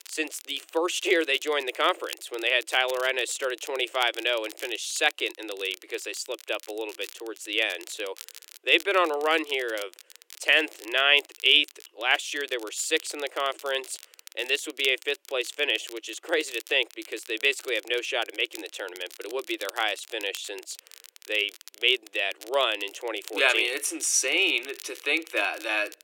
since the first year they joined the conference when they had Tyler Ennis started 25 and 0 and finished second in the league because they slipped up a little bit towards the end. So. They've been on a run here of 10th, 9th, 8th. Last year they were 6 in the conference and this would be a 5th place finish, which is crazy to think because they basically have no shot at making the tournament, but it would be their highest finish since they made that run in 2014. Yeah, I mean it's insane to think that that